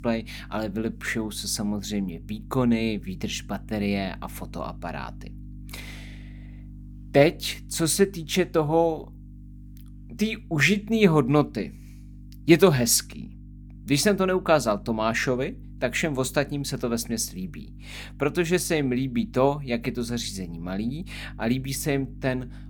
ale vylepšou se samozřejmě výkony, výdrž baterie a fotoaparáty. Teď, co se týče toho, ty tý užitné hodnoty, je to hezký. Když jsem to neukázal Tomášovi, tak všem v ostatním se to vesměs líbí, protože se jim líbí to, jak je to zařízení malý a líbí se jim ten